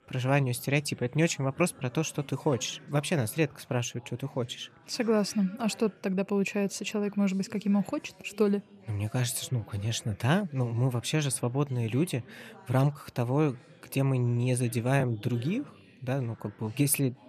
проживанию стереотипа. Это не очень вопрос про то, что ты хочешь. Вообще нас редко спрашивают, что ты хочешь. Согласна. А что тогда получается? Человек может быть, каким он хочет, что ли? Ну, мне кажется, ну конечно, да. Но ну, мы вообще же свободные люди в рамках того, где мы не задеваем других. Да, ну, как бы, если